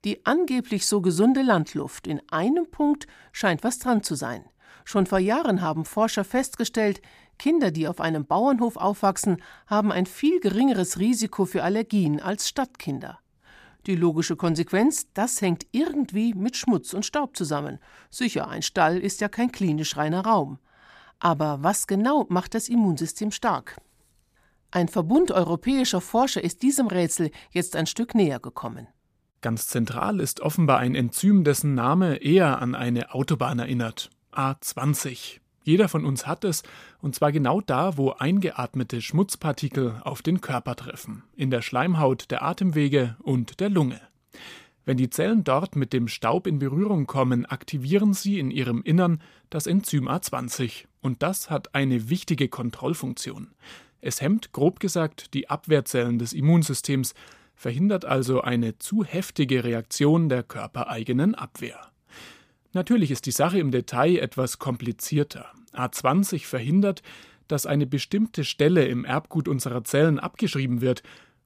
Die angeblich so gesunde Landluft in einem Punkt scheint was dran zu sein. Schon vor Jahren haben Forscher festgestellt, Kinder, die auf einem Bauernhof aufwachsen, haben ein viel geringeres Risiko für Allergien als Stadtkinder. Die logische Konsequenz, das hängt irgendwie mit Schmutz und Staub zusammen. Sicher, ein Stall ist ja kein klinisch reiner Raum. Aber was genau macht das Immunsystem stark? Ein Verbund europäischer Forscher ist diesem Rätsel jetzt ein Stück näher gekommen. Ganz zentral ist offenbar ein Enzym, dessen Name eher an eine Autobahn erinnert, A20. Jeder von uns hat es, und zwar genau da, wo eingeatmete Schmutzpartikel auf den Körper treffen, in der Schleimhaut der Atemwege und der Lunge. Wenn die Zellen dort mit dem Staub in Berührung kommen, aktivieren sie in ihrem Innern das Enzym A20, und das hat eine wichtige Kontrollfunktion. Es hemmt, grob gesagt, die Abwehrzellen des Immunsystems, Verhindert also eine zu heftige Reaktion der körpereigenen Abwehr. Natürlich ist die Sache im Detail etwas komplizierter. A20 verhindert, dass eine bestimmte Stelle im Erbgut unserer Zellen abgeschrieben wird,